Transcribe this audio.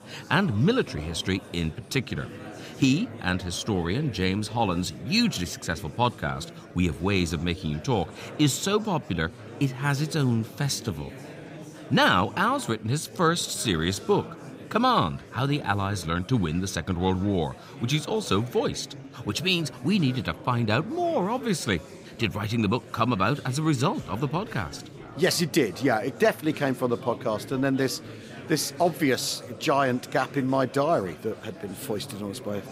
and military history in particular. He and historian James Holland's hugely successful podcast, We Have Ways of Making You Talk, is so popular it has its own festival. Now, Al's written his first serious book. Command, how the Allies learned to win the Second World War, which is also voiced, which means we needed to find out more, obviously. did writing the book come about as a result of the podcast? Yes, it did, yeah, it definitely came from the podcast, and then this this obvious giant gap in my diary that had been foisted on us by